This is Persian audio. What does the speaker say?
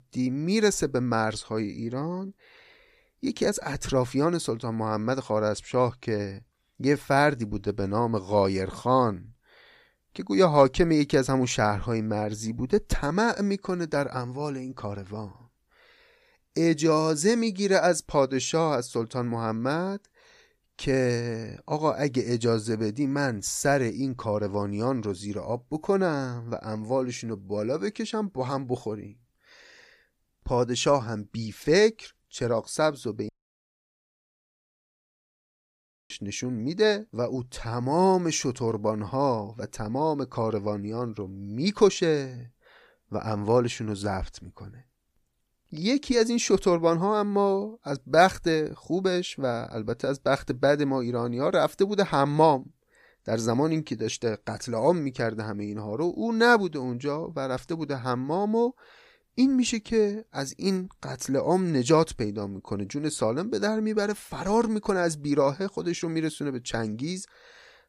میرسه به مرزهای ایران یکی از اطرافیان سلطان محمد شاه که یه فردی بوده به نام غایرخان که گویا حاکم یکی از همون شهرهای مرزی بوده طمع میکنه در اموال این کاروان اجازه میگیره از پادشاه از سلطان محمد که آقا اگه اجازه بدی من سر این کاروانیان رو زیر آب بکنم و اموالشون رو بالا بکشم با هم بخوریم پادشاه هم بی فکر چراغ سبز رو به خودش نشون میده و او تمام شتربانها ها و تمام کاروانیان رو میکشه و اموالشون رو زفت میکنه یکی از این شتربانها ها اما از بخت خوبش و البته از بخت بد ما ایرانی ها رفته بوده حمام در زمان این که داشته قتل عام میکرده همه اینها رو او نبوده اونجا و رفته بوده حمام و این میشه که از این قتل عام نجات پیدا میکنه جون سالم به در میبره فرار میکنه از بیراهه خودش رو میرسونه به چنگیز